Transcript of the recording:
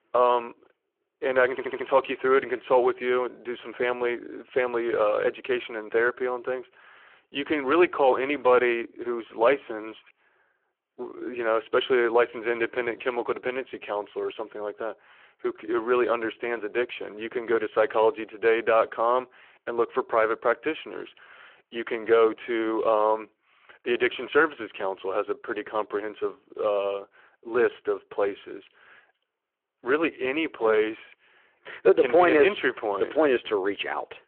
Um, and I can talk you through it and consult with you and do some family, family uh, education and therapy on things. You can really call anybody who's licensed, you know, especially a licensed independent chemical dependency counselor or something like that, who, who really understands addiction. You can go to psychologytoday.com and look for private practitioners. You can go to. Um, the Addiction Services Council has a pretty comprehensive uh, list of places. Really, any place. Yeah. The, the can point be an is entry point. The point is to reach out.